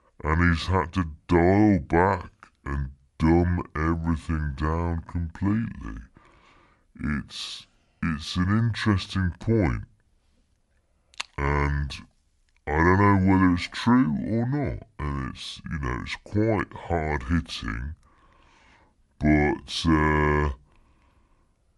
and he's had to dial back and dumb everything down completely. It's it's an interesting point, and I don't know whether it's true or not. And it's you know it's quite hard hitting, but